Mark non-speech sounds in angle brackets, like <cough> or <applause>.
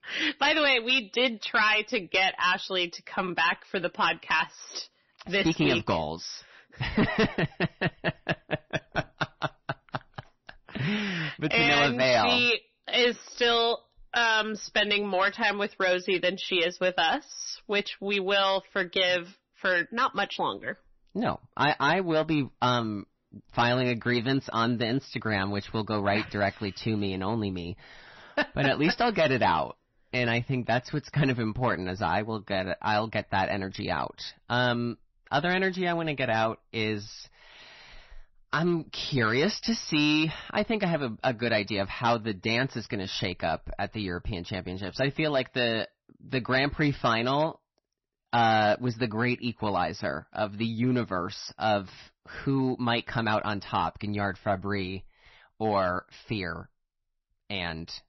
By the way, we did try to get Ashley to come back for the podcast this Speaking week. Speaking of goals, <laughs> but to and no avail. She is still. Um, spending more time with Rosie than she is with us which we will forgive for not much longer no i i will be um filing a grievance on the instagram which will go right <laughs> directly to me and only me but at least i'll get it out and i think that's what's kind of important as i will get it, i'll get that energy out um other energy i want to get out is i'm curious to see i think i have a, a good idea of how the dance is going to shake up at the european championships i feel like the the grand prix final uh, was the great equalizer of the universe of who might come out on top gagnard fabri or fear and